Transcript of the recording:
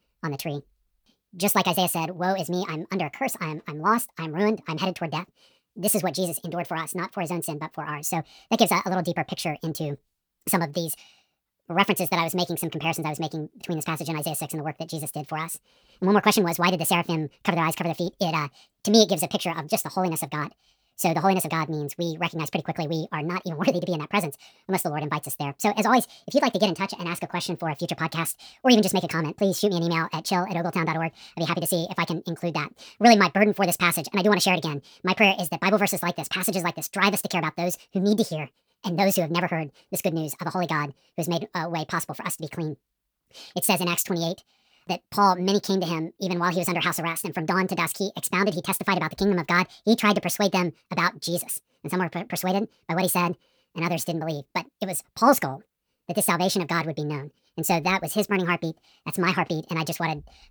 on the tree. Just like Isaiah said, woe is me, I'm under a curse, I'm I'm lost, I'm ruined, I'm headed toward death this is what jesus endured for us not for his own sin but for ours so that gives a, a little deeper picture into some of these references that i was making some comparisons i was making between this passage in isaiah 6 and the work that jesus did for us and one more question was why did the seraphim cover their eyes cover their feet it uh, to me it gives a picture of just the holiness of god so the holiness of god means we recognize pretty quickly we are not even worthy to be in that presence Unless the Lord invites us there. So, as always, if you'd like to get in touch and ask a question for a future podcast or even just make a comment, please shoot me an email at chill at ogletown.org. I'd be happy to see if I can include that. Really, my burden for this passage, and I do want to share it again, my prayer is that Bible verses like this, passages like this, drive us to care about those who need to hear and those who have never heard this good news of a holy God who has made a way possible for us to be clean. It says in Acts 28 that Paul, many came to him even while he was under house arrest, and from dawn to dusk he expounded, he testified about the kingdom of God. He tried to persuade them about Jesus. And some were per- persuaded by what he said, and others didn't believe. But it was Paul's goal that this salvation of God would be known. And so that was his burning heartbeat. That's my heartbeat, and I just wanted,